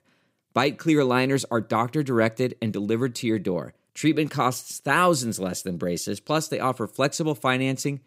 bite clear aligners are doctor directed and delivered to your door treatment costs thousands less than braces plus they offer flexible financing